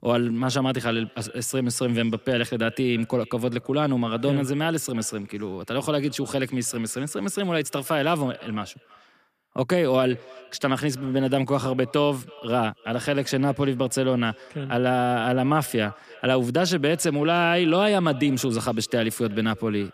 או על מה שאמרתי לך על 2020 ומבפה, בפה, הלך לדעתי עם כל הכבוד לכולנו, מרדון הזה מעל 2020, כאילו, אתה לא יכול להגיד שהוא חלק מ-2020. 2020 אולי הצטרפה אליו או אל משהו, אוקיי? Okay, או על כשאתה מכניס בבן אדם כל כך הרבה טוב, רע, על החלק של נאפולי וברצלונה, על, ה- על המאפיה, על העובדה שבעצם אולי לא היה מדהים שהוא זכה בשתי אליפויות בנאפולי,